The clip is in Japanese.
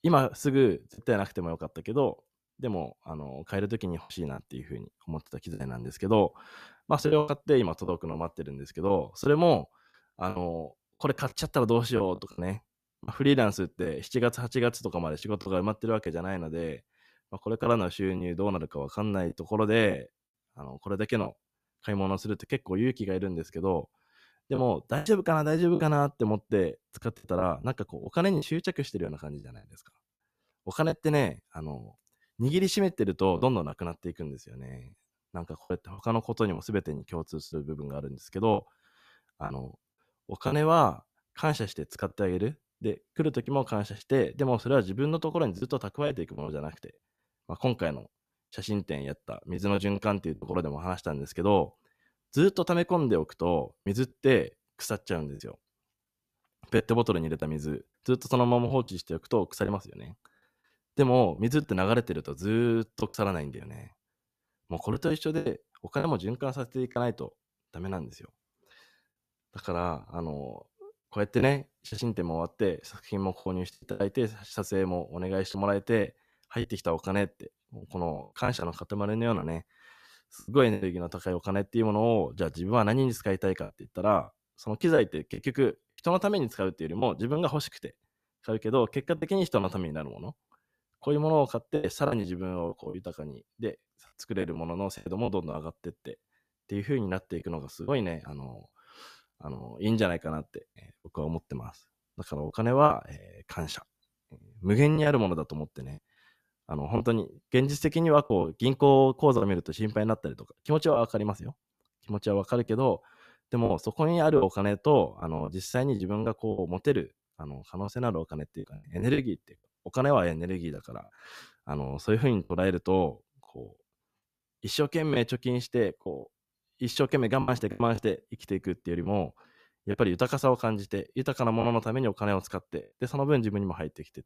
今すぐ絶対なくてもよかったけど、でも、あの、買えるときに欲しいなっていうふうに思ってた機材なんですけど、まあ、それを買って今届くのを待ってるんですけど、それも、あの、これ買っちゃったらどうしようとかね、まあ、フリーランスって7月8月とかまで仕事が埋まってるわけじゃないので、まあ、これからの収入どうなるかわかんないところで、あの、これだけの買い物をするって結構勇気がいるんですけど、でも、大丈夫かな、大丈夫かなって思って使ってたら、なんかこう、お金に執着してるような感じじゃないですか。お金ってね、あの、握りしめてるとどんどんんなくくなっていくんですよねなんかこれって他のことにも全てに共通する部分があるんですけどあのお金は感謝して使ってあげるで来る時も感謝してでもそれは自分のところにずっと蓄えていくものじゃなくて、まあ、今回の写真展やった水の循環っていうところでも話したんですけどずっと溜め込んでおくと水って腐っちゃうんですよ。ペットボトルに入れた水ずっとそのまま放置しておくと腐りますよね。でも水っってて流れてるとずーっとず腐らないんだよねもうこれと一緒でお金も循環させていいかないとダメなとんですよだからあのこうやってね写真展も終わって作品も購入していただいて撮影もお願いしてもらえて入ってきたお金ってもうこの感謝の塊のようなねすっごいエネルギーの高いお金っていうものをじゃあ自分は何に使いたいかって言ったらその機材って結局人のために使うっていうよりも自分が欲しくて買うけど結果的に人のためになるもの。こういうものを買って、さらに自分をこう豊かにで作れるものの精度もどんどん上がっていって、っていう風になっていくのがすごいねあ、のあのいいんじゃないかなって僕は思ってます。だからお金は感謝。無限にあるものだと思ってね。本当に現実的にはこう銀行口座を見ると心配になったりとか、気持ちは分かりますよ。気持ちは分かるけど、でもそこにあるお金とあの実際に自分がこう持てるあの可能性のあるお金っていうかね、エネルギーっていうか。お金はエネルギーだからそういうふうに捉えるとこう一生懸命貯金してこう一生懸命我慢して我慢して生きていくっていうよりもやっぱり豊かさを感じて豊かなもののためにお金を使ってでその分自分にも入ってきて